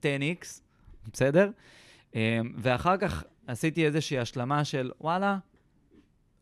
10x, בסדר? ואחר כך עשיתי איזושהי השלמה של וואלה,